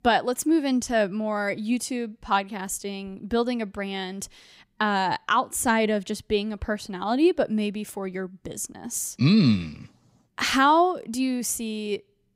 but let's move into more youtube podcasting building a brand uh, outside of just being a personality, but maybe for your business. Mm. How do you see